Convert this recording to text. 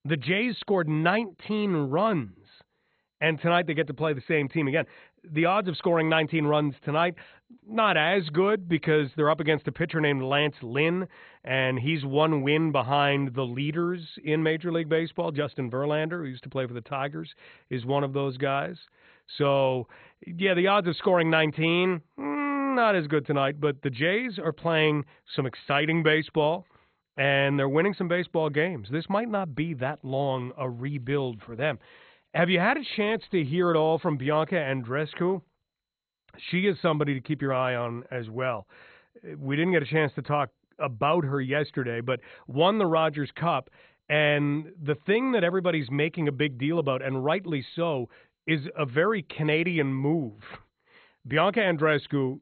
The Jays scored nineteen runs. And tonight they get to play the same team again. The odds of scoring 19 runs tonight, not as good because they're up against a pitcher named Lance Lynn, and he's one win behind the leaders in Major League Baseball. Justin Verlander, who used to play for the Tigers, is one of those guys. So, yeah, the odds of scoring 19, not as good tonight. But the Jays are playing some exciting baseball, and they're winning some baseball games. This might not be that long a rebuild for them have you had a chance to hear it all from bianca andrescu she is somebody to keep your eye on as well we didn't get a chance to talk about her yesterday but won the rogers cup and the thing that everybody's making a big deal about and rightly so is a very canadian move bianca andrescu